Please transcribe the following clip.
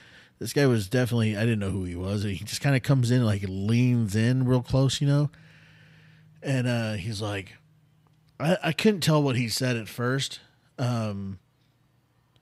this guy was definitely I didn't know who he was and he just kind of comes in like leans in real close you know and uh he's like I I couldn't tell what he said at first um